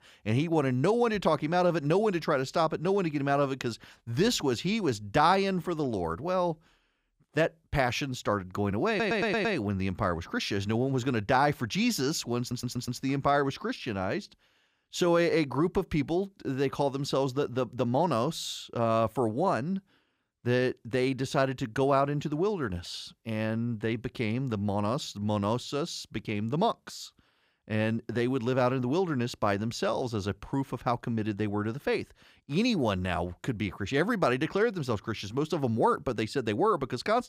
And he wanted no one to talk him out of it, no one to try to stop it, no one to get him out of it, because this was, he was dying for the Lord. Well, that passion started going away when the empire was Christianized. No one was going to die for Jesus once the empire was Christianized. So a, a group of people, they call themselves the, the, the monos uh, for one. That they decided to go out into the wilderness and they became the monos, monosus became the monks. And they would live out in the wilderness by themselves as a proof of how committed they were to the faith. Anyone now could be a Christian. Everybody declared themselves Christians. Most of them weren't, but they said they were because